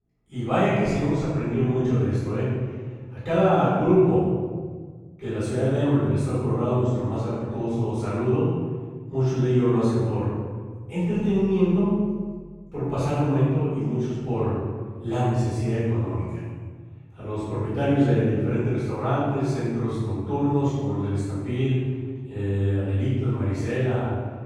Y vaya que si sí hemos aprendido mucho de esto, ¿eh? A cada grupo de la ciudad de Denver, del estado de Colorado, nuestro más afectuoso saludo. Muchos de ellos lo hacen por entretenimiento, por pasar el momento y muchos por la necesidad económica. A los propietarios de diferentes restaurantes, centros nocturnos como los del Stampede, eh, Adelita, Marisela,